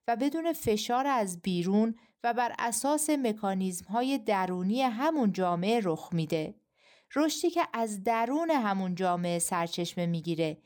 و بدون فشار از بیرون و بر اساس مکانیزم های درونی همون جامعه رخ میده. رشدی که از درون همون جامعه سرچشمه میگیره